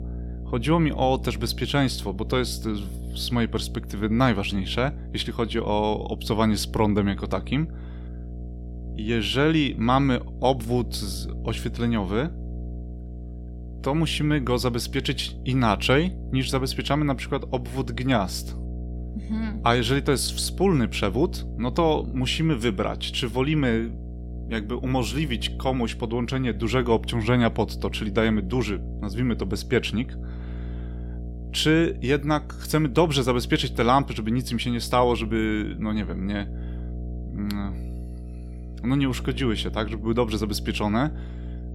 Chodziło mi o też bezpieczeństwo, bo to jest z mojej perspektywy najważniejsze, jeśli chodzi o obcowanie z prądem jako takim. Jeżeli mamy obwód oświetleniowy. To musimy go zabezpieczyć inaczej niż zabezpieczamy na przykład obwód gniazd. Mhm. A jeżeli to jest wspólny przewód, no to musimy wybrać, czy wolimy, jakby, umożliwić komuś podłączenie dużego obciążenia pod to, czyli dajemy duży, nazwijmy to, bezpiecznik, czy jednak chcemy dobrze zabezpieczyć te lampy, żeby nic im się nie stało, żeby, no nie wiem, nie. no nie uszkodziły się, tak, żeby były dobrze zabezpieczone